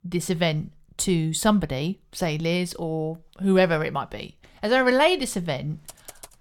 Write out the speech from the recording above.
this event to somebody, say Liz or whoever it might be, as I relay this event.